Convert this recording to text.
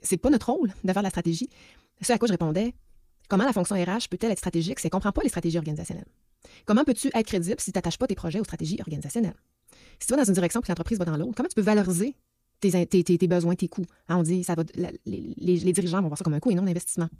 ce n'est pas notre rôle de faire de la stratégie. Ce à quoi je répondais, Comment la fonction RH peut-elle être stratégique si elle ne comprend pas les stratégies organisationnelles Comment peux-tu être crédible si tu n'attaches pas tes projets aux stratégies organisationnelles Si tu vas dans une direction pour que l'entreprise va dans l'autre, comment tu peux valoriser tes, tes, tes, tes besoins, tes coûts hein, On dit que les, les, les dirigeants vont voir ça comme un coût et non un investissement